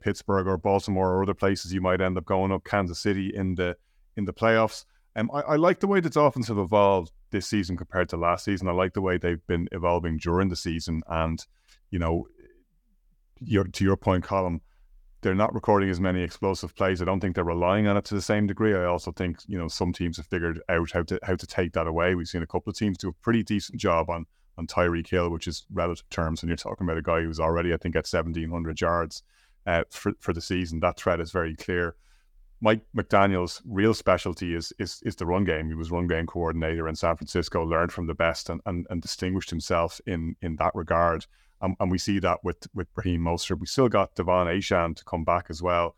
Pittsburgh or Baltimore or other places, you might end up going up Kansas City in the in the playoffs. Um, I, I like the way the Dolphins have evolved this season compared to last season. I like the way they've been evolving during the season, and you know, your, to your point, column, they're not recording as many explosive plays. I don't think they're relying on it to the same degree. I also think you know some teams have figured out how to how to take that away. We've seen a couple of teams do a pretty decent job on on Tyree Kill, which is relative terms. And you're talking about a guy who's already, I think, at 1,700 yards uh, for, for the season. That threat is very clear. Mike McDaniel's real specialty is, is is the run game. He was run game coordinator in San Francisco, learned from the best, and, and, and distinguished himself in in that regard. And, and we see that with brahim Raheem Mostert. We still got Devon Aishan to come back as well,